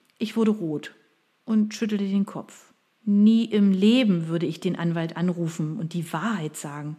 Ich wurde rot und schüttelte den Kopf. Nie im Leben würde ich den Anwalt anrufen und die Wahrheit sagen.